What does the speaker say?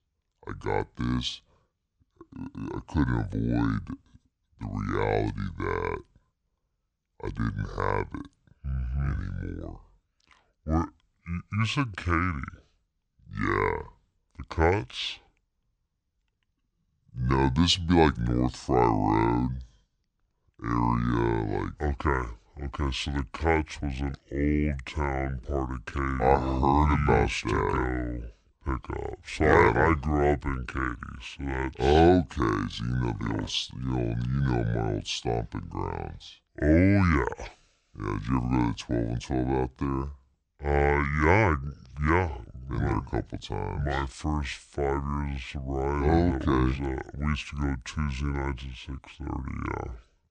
I got this. I, I couldn't avoid the reality that I didn't have it mm-hmm. anymore. Where you said Katie. Yeah. The cuts? No, this would be like North Fry Road area like Okay. Okay, so the cuts was an old town part of Katie where I used that. to go pick up. So yeah, I, the, I grew up in Katie. So that's Okay, so you know the yeah. old you know you know my old stomping grounds. Oh yeah. Yeah, did you ever go to the 12 and 12 out there? Uh yeah yeah been my, there a couple times my first five years of sobriety oh, okay was, uh, we used to go Tuesday nights at six thirty yeah